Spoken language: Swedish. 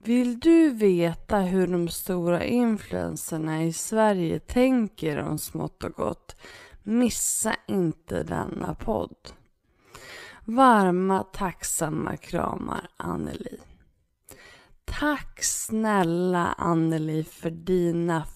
Vill du veta hur de stora influenserna i Sverige tänker om smått och gott? Missa inte denna podd. Varma tacksamma kramar Anneli. Tack snälla Anneli för dina